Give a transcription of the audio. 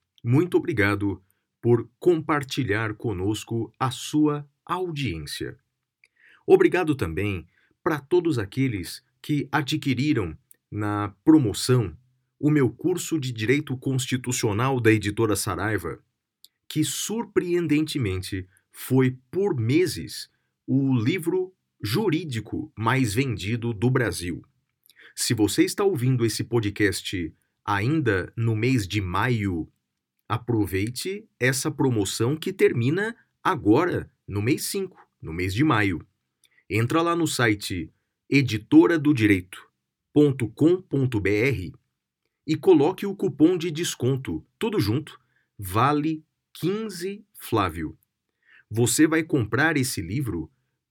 Muito obrigado por compartilhar conosco a sua audiência. Obrigado também para todos aqueles que adquiriram, na promoção, o meu curso de Direito Constitucional da Editora Saraiva, que, surpreendentemente, foi por meses o livro jurídico mais vendido do Brasil. Se você está ouvindo esse podcast ainda no mês de maio. Aproveite essa promoção que termina agora, no mês 5, no mês de maio. Entra lá no site editoradodireito.com.br e coloque o cupom de desconto, tudo junto, vale 15, Flávio. Você vai comprar esse livro